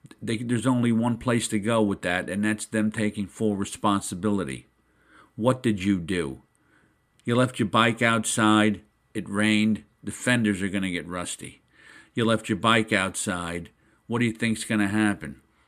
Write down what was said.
they, there's only one place to go with that and that's them taking full responsibility. what did you do you left your bike outside it rained the fenders are going to get rusty you left your bike outside what do you think's going to happen